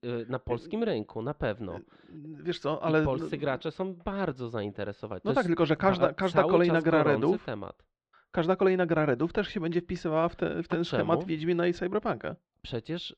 na polskim rynku na pewno. Wiesz co, ale I polscy gracze są bardzo zainteresowani to No tak tylko, że każda, ca- każda cały kolejna czas gra Redów. Temat. Każda kolejna gra Redów też się będzie wpisywała w, te, w ten temat Wiedźmina i Cyberpunka. Przecież